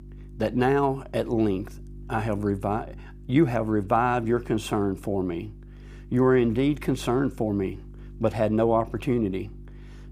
that now at length I have revi- you have revived your concern for me. You are indeed concerned for me, but had no opportunity.